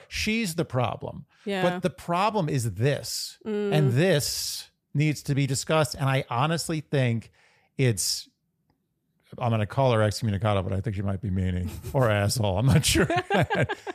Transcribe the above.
she's the problem yeah. But the problem is this, mm. and this needs to be discussed, and I honestly think it's I'm gonna call her excommunicado, but I think she might be meaning or asshole. I'm not sure